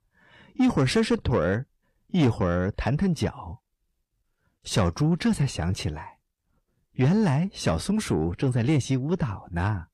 一会儿伸伸腿儿，一会儿弹弹脚。小猪这才想起来，原来小松鼠正在练习舞蹈呢